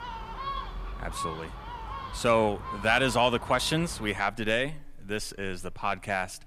Absolutely. So that is all the questions we have today. This is the podcast